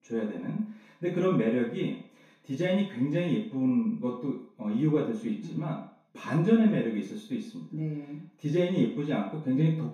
되는. 근데 그런 매력이 디자인이 굉장히 예쁜 것도 이유가 될수 있지만 음. 반전의 매력이 있을 수도 있습니다. 네. 디자인이 예쁘지 않고 굉장히